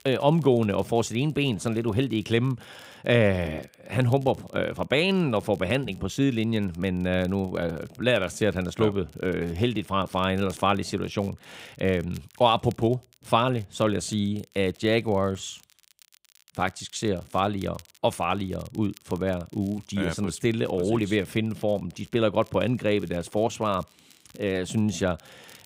uh, omgående Og får sit ene ben sådan lidt uheldigt i klemmen uh, Han humper uh, fra banen Og får behandling på sidelinjen Men uh, nu uh, lader det sig til, at han er sluppet uh, Heldigt fra, fra en ellers farlig situation uh, Og apropos farlig, Så vil jeg sige at Jaguars faktisk ser farligere og farligere ud for hver uge. De ja, er sådan præcis, stille og roligt ved at finde formen. De spiller godt på angrebet, deres forsvar, Æ, synes jeg